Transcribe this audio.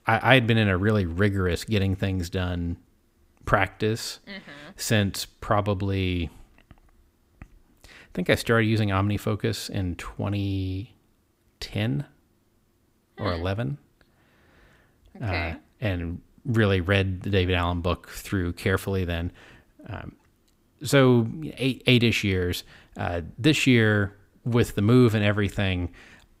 I had been in a really rigorous getting things done practice mm-hmm. since probably. I think I started using OmniFocus in 2010 or 11 okay. uh, and really read the David Allen book through carefully then. Um, so, eight ish years. Uh, this year, with the move and everything,